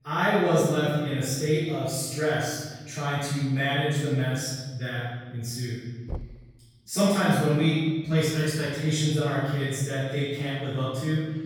I was left in a state of stress trying to manage the mess that ensued. Sometimes when we place expectations on our kids that they can't live up to,